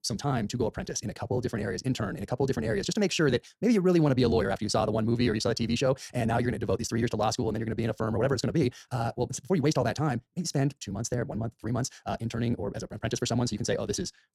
some time to go apprentice in a couple of different areas, intern in a couple of different areas, just to make sure that maybe you really want to be a lawyer after you saw the one movie or you saw the TV show, and now you're going to devote these three years to law school and then you're going to be in a firm or whatever it's going to be. Uh, well, before you waste all that time, maybe spend two months there, one month, three months uh, interning or as an apprentice for someone so you can say, oh, this is.